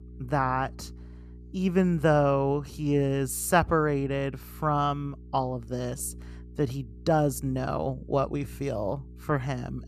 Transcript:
that even though he is separated from all of this that he does know what we feel for him